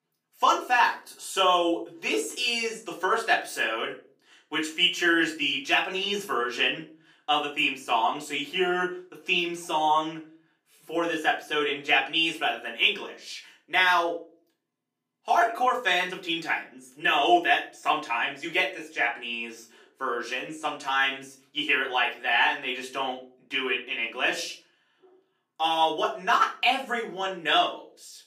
Fun fact. So this is the first episode which features the Japanese version of the theme song. So you hear the theme song for this episode in Japanese rather than English. Now, hardcore fans of Teen Titans know that sometimes you get this Japanese version, sometimes you hear it like that and they just don't do it in English. Uh what not everyone knows.